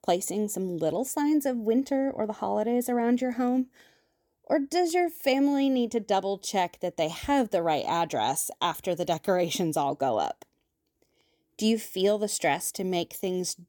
placing some little signs of winter or the holidays around your home? Or does your family need to double check that they have the right address after the decorations all go up? Do you feel the stress to make things